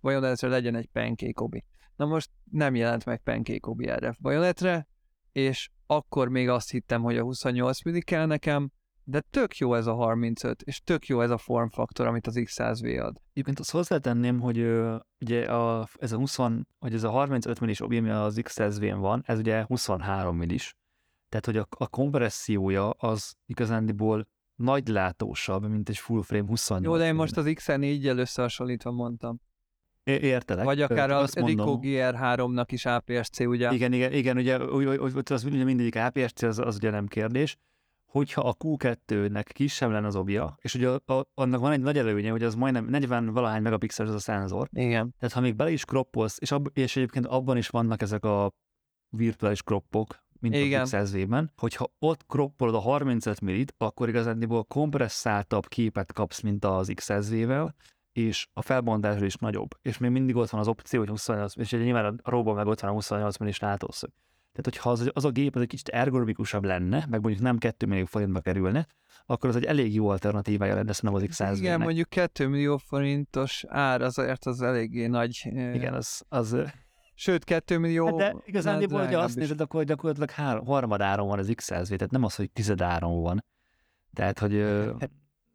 bayonetre legyen egy penkékobi. Na most nem jelent meg penkékobi erre bajonetre, és akkor még azt hittem, hogy a 28 mindig kell nekem, de tök jó ez a 35, és tök jó ez a formfaktor, amit az X100V ad. Én azt hozzátenném, hogy uh, ugye a, ez a 20, hogy ez a 35 millis obi, ami az v n van, ez ugye 23 is. Tehát, hogy a, a az igazándiból nagylátósabb, mint egy full frame 28. Jó, frame. de én most az XN4-jel összehasonlítva mondtam. É, értelek. Vagy akár az Ricoh mondom, GR3-nak is APS-C, ugye? Igen, igen, igen ugye, ugye, ugye, az, ugye mindegyik APS-C, az, az ugye nem kérdés. Hogyha a Q2-nek kisebb lenne az obja, ja. és ugye a, a, annak van egy nagy előnye, hogy az majdnem 40 valahány megapixel az a szenzor. Igen. Tehát ha még bele is kroppolsz, és, ab, és egyébként abban is vannak ezek a virtuális kroppok, mint Igen. a XSZ-ben, hogyha ott kroppolod a 35 millit, akkor igazából kompresszáltabb képet kapsz, mint az XSZ-vel, és a felbontásra is nagyobb. És még mindig ott van az opció, hogy 28, és egy nyilván a robot meg ott van a 28 is látószög. Tehát, hogyha az, az a gép ez egy kicsit ergonomikusabb lenne, meg mondjuk nem 2 millió forintba kerülne, akkor az egy elég jó alternatívája lenne, ez nem az 100 nek Igen, mondjuk 2 millió forintos ár azért az eléggé nagy. Igen, az, az Sőt, kettő millió. de igazán, de hogyha azt is. nézed, akkor hogy gyakorlatilag hár, harmad áron van az x tehát nem az, hogy tizedáron áron van. Tehát, hogy ő,